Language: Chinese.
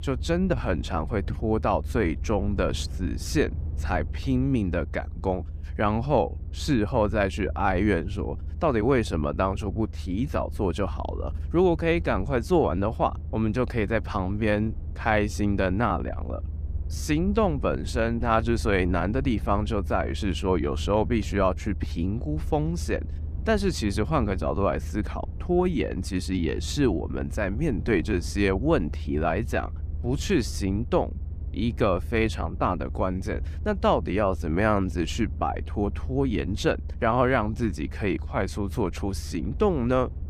就真的很常会拖到最终的死线才拼命的赶工，然后事后再去哀怨说。到底为什么当初不提早做就好了？如果可以赶快做完的话，我们就可以在旁边开心的纳凉了。行动本身它之所以难的地方，就在于是说有时候必须要去评估风险。但是其实换个角度来思考，拖延其实也是我们在面对这些问题来讲不去行动。一个非常大的关键，那到底要怎么样子去摆脱拖延症，然后让自己可以快速做出行动呢